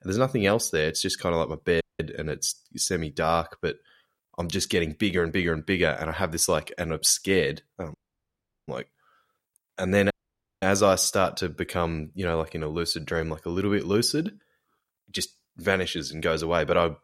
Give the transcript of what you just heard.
There's nothing else there. It's just kind of like my bed, and it's semi-dark. But I'm just getting bigger and bigger and bigger, and I have this like, and I'm scared. And I'm like, and then as I start to become, you know, like in a lucid dream, like a little bit lucid, it just vanishes and goes away. But I,